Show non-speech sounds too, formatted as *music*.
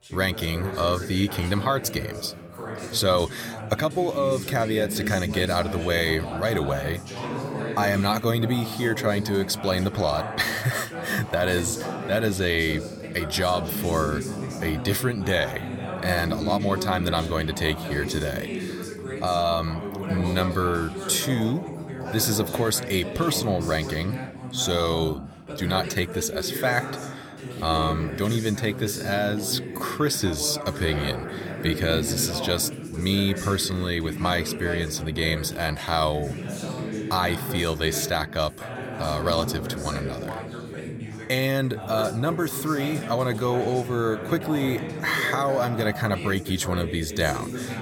ranking of the Kingdom Hearts games. So, a couple of caveats to kind of get out of the way right away: I am not going to be here trying to explain the plot. *laughs* that is that is a a job for a different day and a lot more time than I'm going to take here today. Um, number two, this is of course a personal ranking, so. Do not take this as fact. Um, don't even take this as Chris's opinion because this is just me personally with my experience in the games and how I feel they stack up uh, relative to one another. And uh, number three, I want to go over quickly how I'm going to kind of break each one of these down.